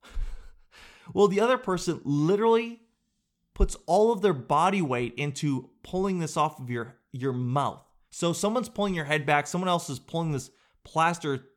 well the other person literally puts all of their body weight into pulling this off of your your mouth so someone's pulling your head back someone else is pulling this plaster